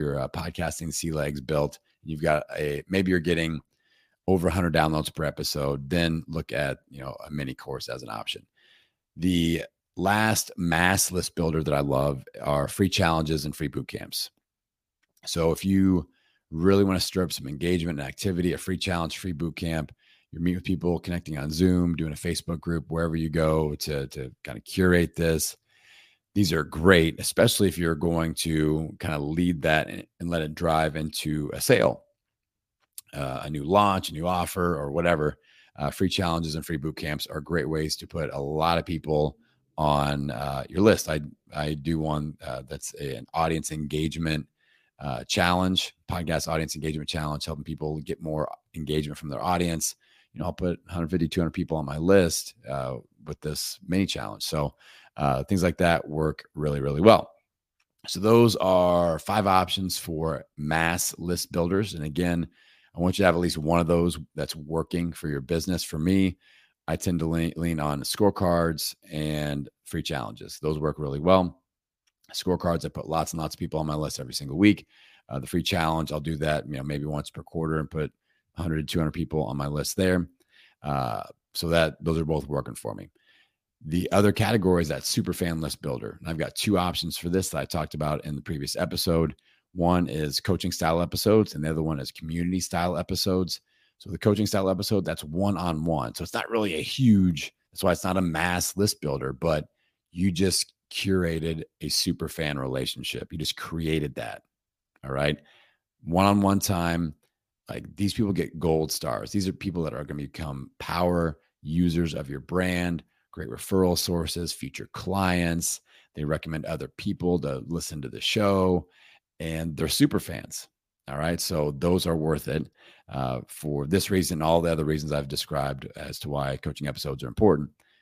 uh, podcasting sea legs built you've got a maybe you're getting over 100 downloads per episode then look at you know a mini course as an option the last mass list builder that i love are free challenges and free boot camps so, if you really want to stir up some engagement and activity, a free challenge, free boot camp, you meet with people connecting on Zoom, doing a Facebook group, wherever you go to, to kind of curate this, these are great, especially if you're going to kind of lead that and let it drive into a sale, uh, a new launch, a new offer, or whatever. Uh, free challenges and free boot camps are great ways to put a lot of people on uh, your list. I, I do one uh, that's a, an audience engagement. Uh, challenge, podcast audience engagement challenge, helping people get more engagement from their audience. You know, I'll put 150, 200 people on my list uh, with this mini challenge. So uh, things like that work really, really well. So those are five options for mass list builders. And again, I want you to have at least one of those that's working for your business. For me, I tend to lean, lean on scorecards and free challenges, those work really well. Scorecards. I put lots and lots of people on my list every single week. Uh, the free challenge. I'll do that. You know, maybe once per quarter and put 100 to 200 people on my list there. Uh, so that those are both working for me. The other category is that super fan list builder, and I've got two options for this that I talked about in the previous episode. One is coaching style episodes, and the other one is community style episodes. So the coaching style episode that's one on one, so it's not really a huge. That's why it's not a mass list builder, but you just curated a super fan relationship you just created that all right one-on-one time like these people get gold stars these are people that are going to become power users of your brand great referral sources future clients they recommend other people to listen to the show and they're super fans all right so those are worth it uh, for this reason all the other reasons i've described as to why coaching episodes are important